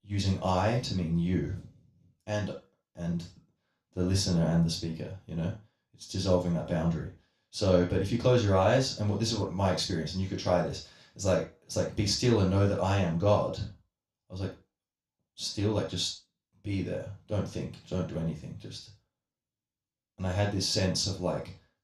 using I to mean you and and the listener and the speaker, you know it's dissolving that boundary. So but if you close your eyes and what this is what my experience and you could try this. It's like it's like be still and know that I am God. I was like still like just be there. Don't think, don't do anything just and I had this sense of like